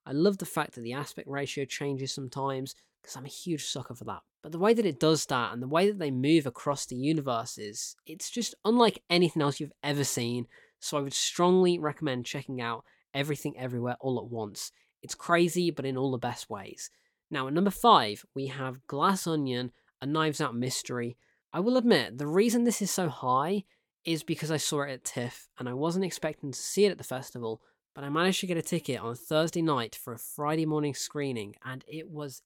I love the fact that the aspect ratio changes sometimes. I'm a huge sucker for that. But the way that it does that and the way that they move across the universe is it's just unlike anything else you've ever seen. So I would strongly recommend checking out Everything Everywhere All at Once. It's crazy, but in all the best ways. Now, at number 5, we have Glass Onion a Knives Out Mystery. I will admit the reason this is so high is because I saw it at TIFF and I wasn't expecting to see it at the festival. But I managed to get a ticket on a Thursday night for a Friday morning screening, and it was